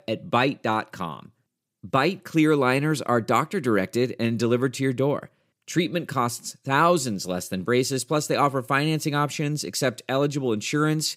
at bite.com. Bite clear liners are doctor directed and delivered to your door. Treatment costs thousands less than braces, plus, they offer financing options, accept eligible insurance,